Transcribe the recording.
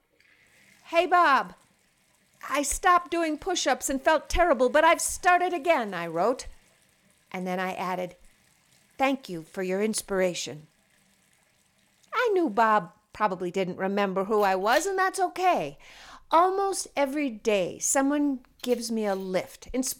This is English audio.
Hey, Bob, I stopped doing push ups and felt terrible, but I've started again, I wrote. And then I added, Thank you for your inspiration. I knew Bob probably didn't remember who I was, and that's okay. Almost every day, someone gives me a lift,